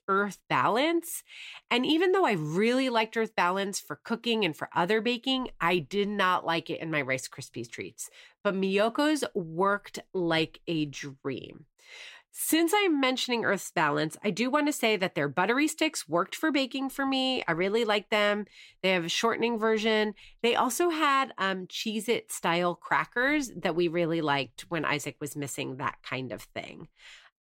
Earth Balance. And even though I really liked Earth Balance for cooking and for other baking, I did not like it in my rice crispy treats. But Miyoko's worked like a dream. Since I'm mentioning Earth's Balance, I do want to say that their buttery sticks worked for baking for me. I really like them. They have a shortening version. They also had um, Cheez-It style crackers that we really liked when Isaac was missing that kind of thing.